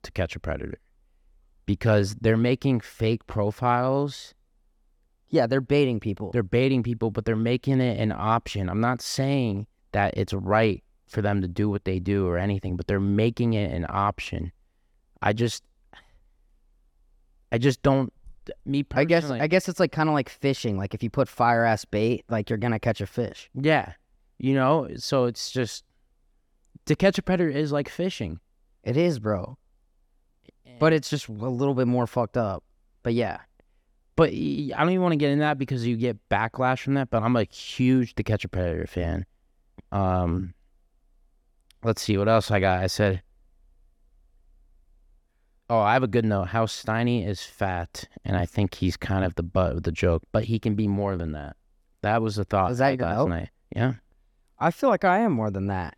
to catch a predator because they're making fake profiles. Yeah, they're baiting people. They're baiting people, but they're making it an option. I'm not saying that it's right for them to do what they do or anything, but they're making it an option i just i just don't me personally. i guess i guess it's like kind of like fishing like if you put fire ass bait like you're gonna catch a fish yeah you know so it's just to catch a predator is like fishing it is bro yeah. but it's just a little bit more fucked up but yeah but i don't even want to get in that because you get backlash from that but i'm a huge The catch a predator fan um let's see what else i got i said Oh, I have a good note. How Steiny is fat, and I think he's kind of the butt of the joke. But he can be more than that. That was the thought that that last help? night. Yeah, I feel like I am more than that,